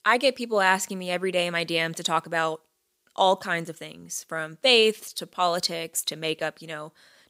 I get people asking me every day in my DM to talk about all kinds of things, from faith to politics to makeup, you know,